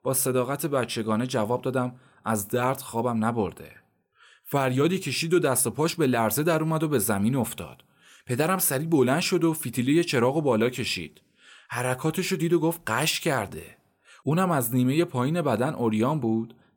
با صداقت بچگانه جواب دادم از درد خوابم نبرده فریادی کشید و دست و پاش به لرزه در اومد و به زمین افتاد پدرم سریع بلند شد و فتیله چراغ و بالا کشید حرکاتش رو دید و گفت قش کرده اونم از نیمه پایین بدن اوریان بود